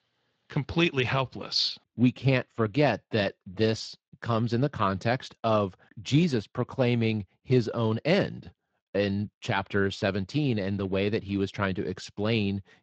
completely helpless. We can't forget that this comes in the context of Jesus proclaiming his own end in chapter 17 and the way that he was trying to explain